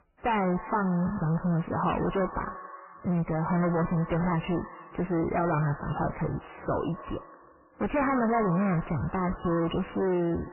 在放洋葱的时候，我就把那个红萝卜先丢下去，就是要让它赶快可以熟一点。我记得他们在里面有讲到说，就是